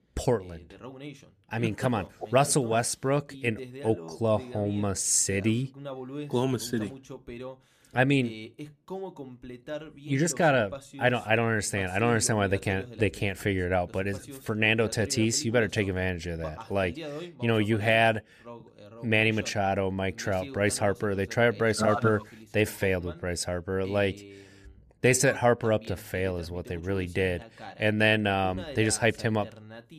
Portland. I mean, come on. Russell Westbrook in Oklahoma City. Oklahoma City I mean, you just gotta. I don't. I don't understand. I don't understand why they can't. They can't figure it out. But is, Fernando Tatis, you better take advantage of that. Like, you know, you had Manny Machado, Mike Trout, Bryce Harper. They tried Bryce Harper. They failed with Bryce Harper. Like they set Harper up to fail is what they really did. And then um, they just hyped him up